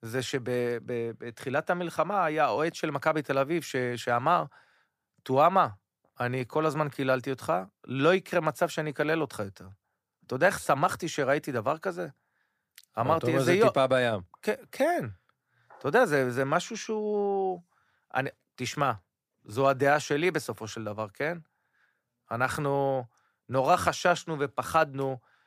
זה שבתחילת שב�- ב- המלחמה היה אוהד של מכבי תל אביב ש- שאמר, תואמה, אני כל הזמן קיללתי אותך, לא יקרה מצב שאני אקלל אותך יותר. אתה יודע איך שמחתי שראיתי דבר כזה? אמרתי אותו איזה יו... זה יוא... טיפה בים. כן. אתה יודע, זה, זה משהו שהוא... אני... תשמע, זו הדעה שלי בסופו של דבר, כן? אנחנו נורא חששנו ופחדנו